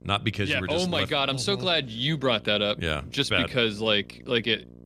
not because yeah, you were just, Oh my left, God, I'm uh-huh. so glad you brought that up. Yeah. Just bad. because like, like it,